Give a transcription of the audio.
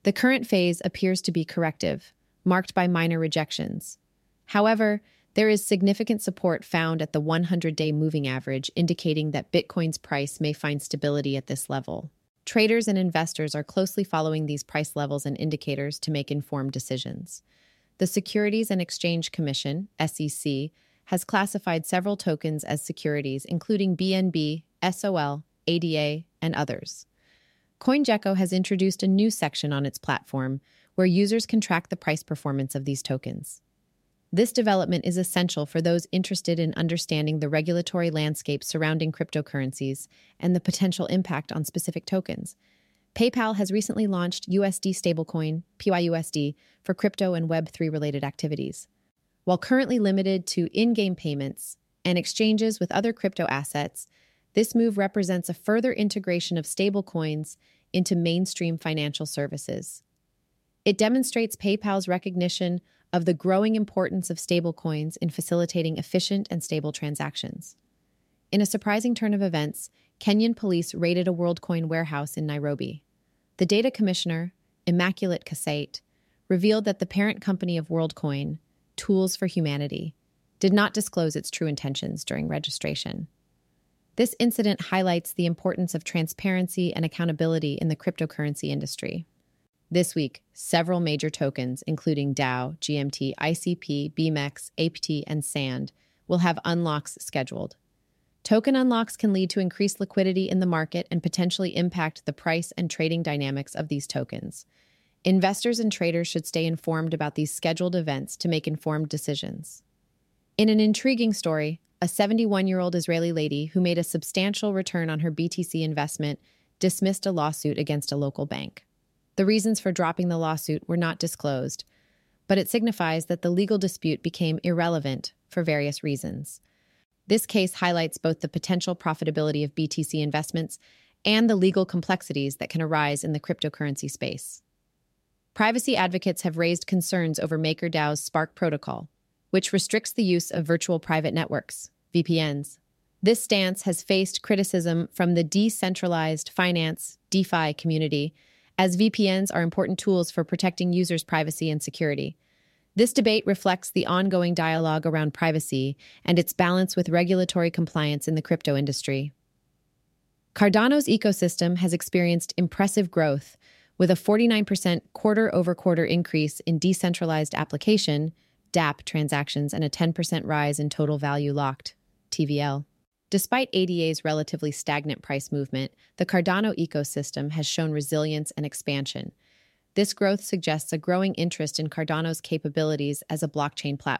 The current phase appears to be corrective, marked by minor rejections. However, there is significant support found at the 100-day moving average indicating that Bitcoin's price may find stability at this level. Traders and investors are closely following these price levels and indicators to make informed decisions. The Securities and Exchange Commission SEC, has classified several tokens as securities, including BNB, SOL, ADA, and others. CoinGecko has introduced a new section on its platform where users can track the price performance of these tokens. This development is essential for those interested in understanding the regulatory landscape surrounding cryptocurrencies and the potential impact on specific tokens. PayPal has recently launched USD stablecoin, PYUSD, for crypto and Web3 related activities. While currently limited to in game payments and exchanges with other crypto assets, this move represents a further integration of stablecoins into mainstream financial services. It demonstrates PayPal's recognition of the growing importance of stablecoins in facilitating efficient and stable transactions. In a surprising turn of events, Kenyan police raided a WorldCoin warehouse in Nairobi. The data commissioner, Immaculate Kasate, revealed that the parent company of WorldCoin, Tools for Humanity, did not disclose its true intentions during registration. This incident highlights the importance of transparency and accountability in the cryptocurrency industry. This week, several major tokens, including DAO, GMT, ICP, BMEX, APT, and SAND, will have unlocks scheduled. Token unlocks can lead to increased liquidity in the market and potentially impact the price and trading dynamics of these tokens. Investors and traders should stay informed about these scheduled events to make informed decisions. In an intriguing story, a 71 year old Israeli lady who made a substantial return on her BTC investment dismissed a lawsuit against a local bank. The reasons for dropping the lawsuit were not disclosed, but it signifies that the legal dispute became irrelevant for various reasons. This case highlights both the potential profitability of BTC investments and the legal complexities that can arise in the cryptocurrency space. Privacy advocates have raised concerns over MakerDAO's Spark protocol, which restricts the use of virtual private networks, VPNs. This stance has faced criticism from the decentralized finance, DeFi community, as VPNs are important tools for protecting users' privacy and security. This debate reflects the ongoing dialogue around privacy and its balance with regulatory compliance in the crypto industry. Cardano's ecosystem has experienced impressive growth with a 49% quarter-over-quarter increase in decentralized application (dApp) transactions and a 10% rise in total value locked (TVL). Despite ADA's relatively stagnant price movement, the Cardano ecosystem has shown resilience and expansion. This growth suggests a growing interest in Cardano's capabilities as a blockchain